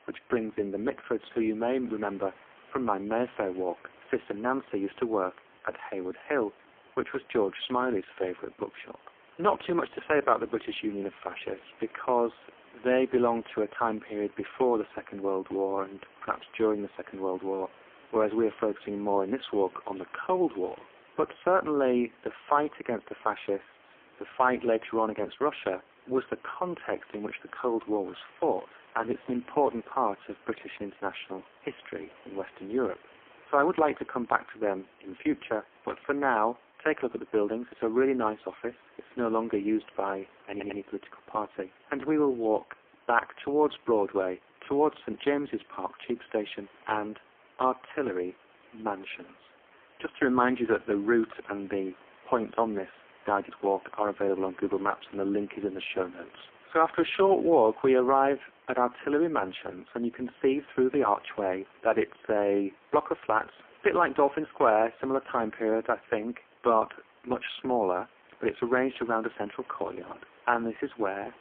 which brings in the Mitfords, who you may remember from my Mayfair walk. Sister Nancy used to work at Haywood Hill, which was George Smiley's favourite bookshop. Not too much to say about the British Union of Fascists because they belong to a time period before the Second World War and perhaps during the Second World War, whereas we are focusing more in this walk on the Cold War. But certainly, the fight against the fascists, the fight later on against Russia, was the context in which the Cold War was fought, and it's an important part of British and international history in Western Europe. So, I would like to come back to them in future, but for now, take a look at the buildings. It's a really nice office, it's no longer used by any political party. And we will walk back towards Broadway, towards St. James's Park tube station, and Artillery Mansions. Just to remind you that the route and the points on this guided walk are available on Google Maps and the link is in the show notes. So after a short walk, we arrive at Artillery Mansions, and you can see through the archway that it's a block of flats, a bit like Dolphin Square, similar time period, I think, but much smaller. But it's arranged around a central courtyard. And this is where